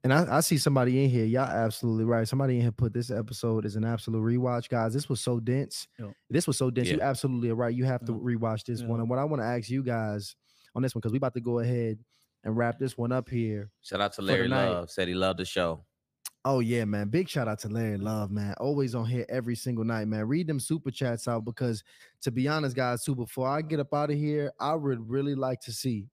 And I, I see somebody in here. Y'all, absolutely right. Somebody in here put this episode as an absolute rewatch, guys. This was so dense. Yeah. This was so dense. Yeah. You absolutely are right. You have to yeah. rewatch this yeah. one. And what I want to ask you guys on this one because we about to go ahead and wrap this one up here. Shout out to Larry Love. Said he loved the show. Oh, yeah, man. Big shout out to Larry Love, man. Always on here every single night, man. Read them super chats out because, to be honest, guys, super. before I get up out of here, I would really like to see,